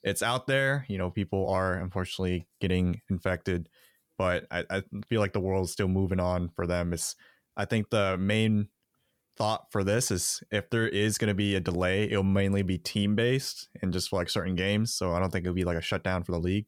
it's out there. You know, people are unfortunately getting infected, but I, I feel like the world's still moving on for them. It's, I think, the main. Thought for this is if there is going to be a delay, it'll mainly be team based and just for like certain games. So I don't think it'll be like a shutdown for the league